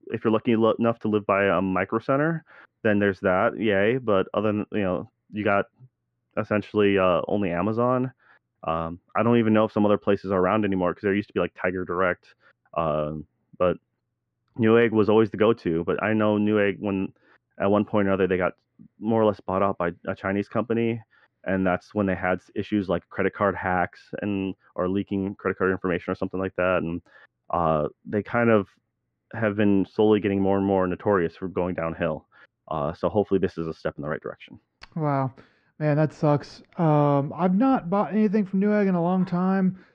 if you're lucky enough to live by a micro center, then there's that. Yay! But other than you know, you got. Essentially, uh, only Amazon. Um, I don't even know if some other places are around anymore because there used to be like Tiger Direct, uh, but New Egg was always the go-to. But I know New Egg when, at one point or other, they got more or less bought out by a Chinese company, and that's when they had issues like credit card hacks and or leaking credit card information or something like that. And uh, they kind of have been slowly getting more and more notorious for going downhill. Uh, so hopefully, this is a step in the right direction. Wow. Man, that sucks. Um, I've not bought anything from Newegg in a long time,